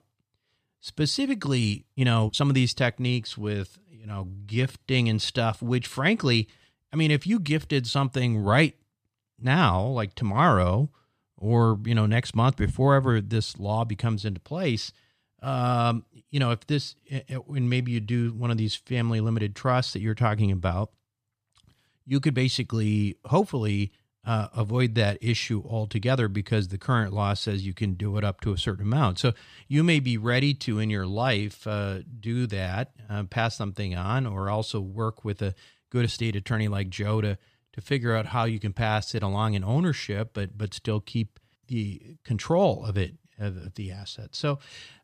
specifically, you know, some of these techniques with, you know, gifting and stuff, which frankly, I mean, if you gifted something right now, like tomorrow or, you know, next month, before ever this law becomes into place. Um, you know, if this, when maybe you do one of these family limited trusts that you're talking about, you could basically, hopefully, uh, avoid that issue altogether because the current law says you can do it up to a certain amount. So you may be ready to, in your life, uh, do that, uh, pass something on, or also work with a good estate attorney like Joe to, to figure out how you can pass it along in ownership, but, but still keep the control of it, of, of the assets. So,